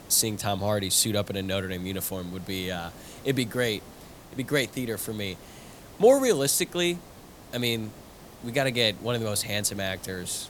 seeing Tom Hardy suit up in a Notre Dame uniform would be uh, it'd be great. It'd be great theater for me. More realistically, I mean, we got to get one of the most handsome actors